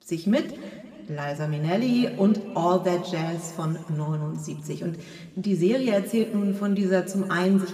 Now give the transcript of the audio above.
mit Liza Minnelli und All That Jazz von 1979. Und die Serie erzählt nun von dieser zum einen